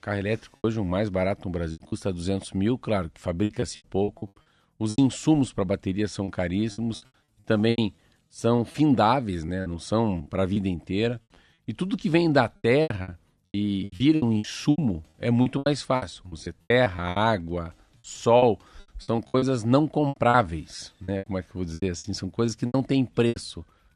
carro elétrico hoje é o mais barato no Brasil, custa 200 mil, claro que fabrica-se pouco. Os insumos para bateria são caríssimos, também são findáveis, né? não são para a vida inteira. E tudo que vem da terra e vira um insumo é muito mais fácil. Dizer, terra, água, sol, são coisas não compráveis, né como é que eu vou dizer assim? São coisas que não têm preço,